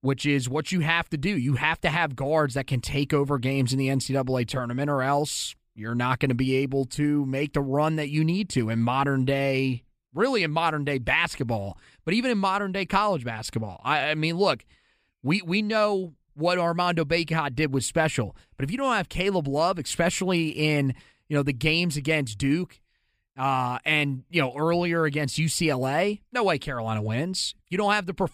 which is what you have to do. You have to have guards that can take over games in the NCAA tournament or else you're not going to be able to make the run that you need to in modern day really in modern day basketball but even in modern day college basketball I mean look we we know what Armando Bakot did was special but if you don't have Caleb Love especially in you know the games against Duke, uh, and you know, earlier against UCLA, no way Carolina wins. You don't have the